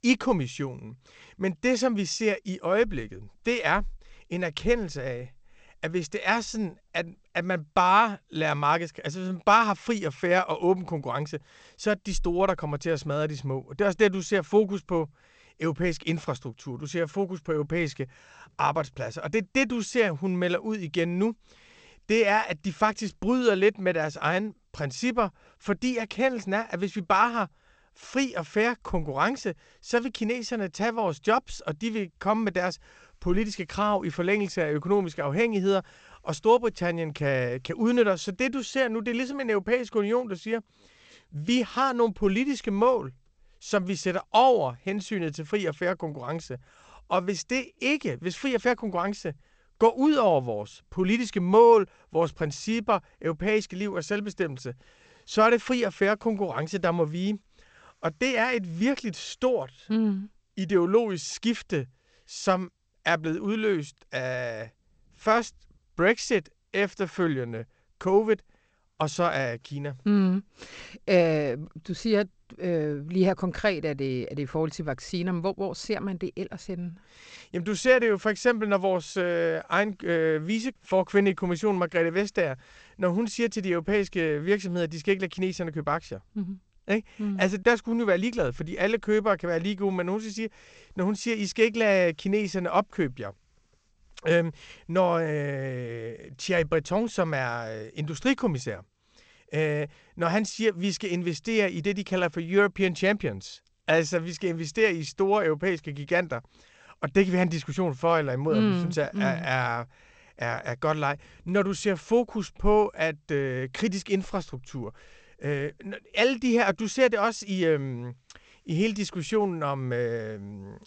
i kommissionen. Men det, som vi ser i øjeblikket, det er en erkendelse af, at hvis det er sådan, at, at man bare lærer markedet, altså hvis man bare har fri og færre og åben konkurrence, så er det de store, der kommer til at smadre de små. Og det er også det, du ser fokus på europæisk infrastruktur. Du ser fokus på europæiske arbejdspladser. Og det, det du ser, hun melder ud igen nu, det er, at de faktisk bryder lidt med deres egne principper, fordi erkendelsen er, at hvis vi bare har fri og fair konkurrence, så vil kineserne tage vores jobs, og de vil komme med deres politiske krav i forlængelse af økonomiske afhængigheder, og Storbritannien kan, kan udnytte os. Så det, du ser nu, det er ligesom en europæisk union, der siger, vi har nogle politiske mål, som vi sætter over hensynet til fri og færre konkurrence. Og hvis det ikke, hvis fri og færre konkurrence går ud over vores politiske mål, vores principper, europæiske liv og selvbestemmelse, så er det fri og færre konkurrence, der må vi. Og det er et virkelig stort mm. ideologisk skifte, som er blevet udløst af først Brexit, efterfølgende Covid. Og så er Kina. Mm. Øh, du siger at, øh, lige her konkret, at det er det i forhold til vacciner. Men hvor, hvor ser man det ellers Jamen, du ser det jo for eksempel, når vores øh, egen øh, viseforkvinde i kommissionen, Margrethe Vestager, når hun siger til de europæiske virksomheder, at de skal ikke lade kineserne købe aktier. Mm-hmm. Okay? Mm. Altså, der skulle hun jo være ligeglad, fordi alle købere kan være lige gode, Men hun siger, at I skal ikke lade kineserne opkøbe jer. Øhm, når øh, Thierry Breton, som er industrikommissær, øh, når han siger, at vi skal investere i det, de kalder for European Champions, altså vi skal investere i store europæiske giganter, og det kan vi have en diskussion for eller imod, mm. det synes jeg er, er er er godt leg. Når du ser fokus på at øh, kritisk infrastruktur, øh, når, alle de her, og du ser det også i øhm, i hele diskussionen om,